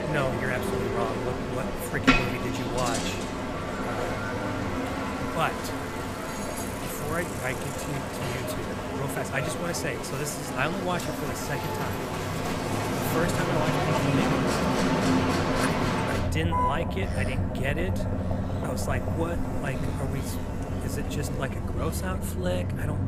no you're absolutely wrong what what freaking movie did you watch um but before i, I get to, to you two real fast i just want to say so this is i only watch it for the second time the first time i watched pink flamingos i i didn't like it i didn't get it i was like what like are we is it just like a gross-out flick? I don't.